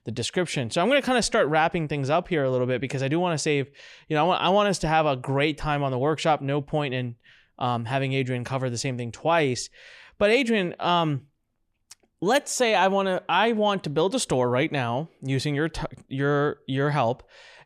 the description. So I'm gonna kind of start wrapping things up here a little bit because I do wanna save, you know, I want, I want us to have a great time on the workshop. No point in um, having Adrian cover the same thing twice. But Adrian, um, let's say I want to I want to build a store right now using your t- your your help